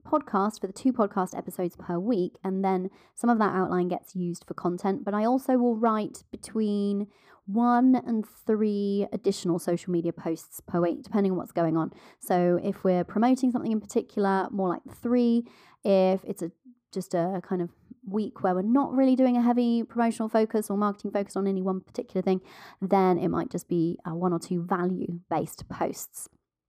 podcast for the two podcast episodes per week and then some of that outline gets used for content but I also will write between 1 and 3 additional social media posts per week depending on what's going on so if we're promoting something in particular more like 3 if it's a just a kind of week where we're not really doing a heavy promotional focus or marketing focus on any one particular thing then it might just be a one or two value based posts